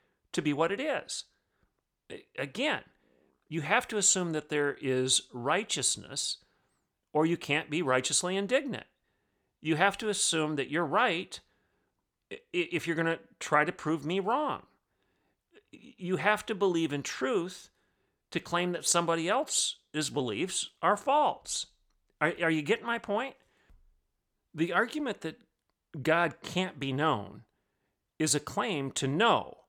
to be what it is again you have to assume that there is righteousness or you can't be righteously indignant you have to assume that you're right if you're going to try to prove me wrong you have to believe in truth to claim that somebody else his beliefs are false. Are, are you getting my point? The argument that God can't be known is a claim to know,